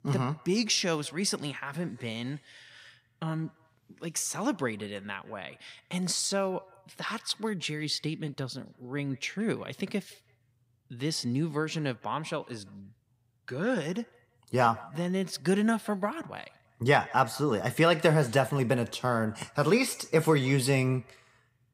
the big shows recently haven't been um like celebrated in that way. And so that's where jerry's statement doesn't ring true i think if this new version of bombshell is good yeah then it's good enough for broadway yeah absolutely i feel like there has definitely been a turn at least if we're using